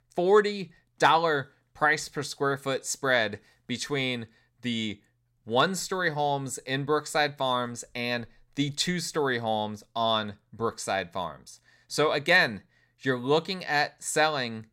$40 price per square foot spread between the one-story homes in brookside farms and the two-story homes on brookside farms so again you're looking at selling